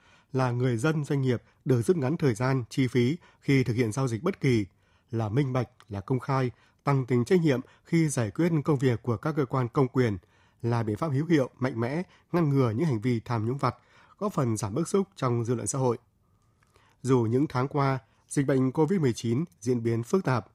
là người dân doanh nghiệp được rút ngắn thời gian, chi phí khi thực hiện giao dịch bất kỳ, là minh bạch, là công khai, tăng tính trách nhiệm khi giải quyết công việc của các cơ quan công quyền, là biện pháp hữu hiệu, mạnh mẽ ngăn ngừa những hành vi tham nhũng vặt, góp phần giảm bức xúc trong dư luận xã hội. Dù những tháng qua dịch bệnh COVID-19 diễn biến phức tạp,